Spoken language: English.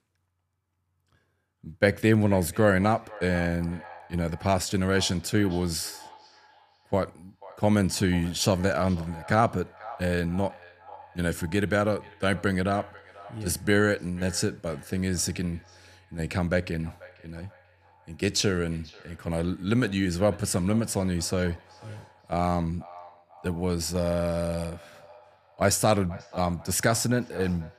back then when I was growing up and you know, the past generation too was quite common to shove that under the carpet and not, you know, forget about it, don't bring it up. Yeah. just bear it and that's it but the thing is they can and you know, they come back and you know and get you and, and kind of limit you as well put some limits on you so yeah. um it was uh i started um, discussing it and